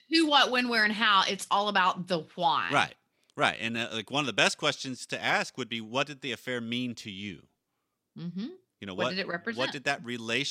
who, what, when, where, and how, it's all about the why, right? Right. And uh, like one of the best questions to ask would be, "What did the affair mean to you?" Mm-hmm. You know, what, what did it represent? What did that